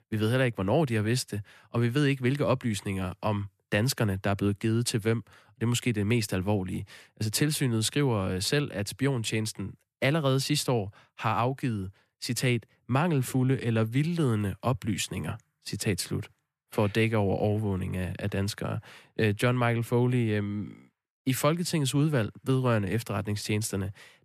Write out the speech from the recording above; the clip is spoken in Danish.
Vi ved heller ikke, hvornår de har vidst det. Og vi ved ikke, hvilke oplysninger om danskerne, der er blevet givet til hvem. Og det er måske det mest alvorlige. Altså tilsynet skriver selv, at spiontjenesten allerede sidste år har afgivet, citat, mangelfulde eller vildledende oplysninger, citat for at dække over overvågning af danskere. John Michael Foley i Folketingets udvalg vedrørende efterretningstjenesterne